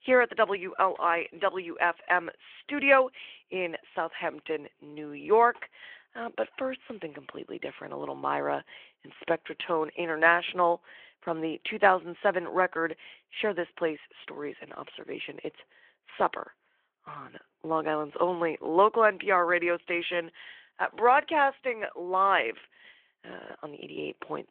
here at the WLIWFM studio in Southampton, New York. Uh, but first, something completely different a little Myra and in Spectratone International. From the 2007 record, Share This Place Stories and Observation. It's Supper on Long Island's only local NPR radio station, at broadcasting live uh, on the